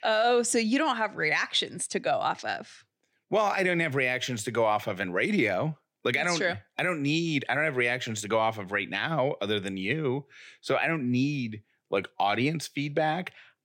Oh, so you don't have reactions to go off of? Well, I don't have reactions to go off of in radio. Like That's I don't, true. I don't need, I don't have reactions to go off of right now, other than you. So I don't need like audience feedback.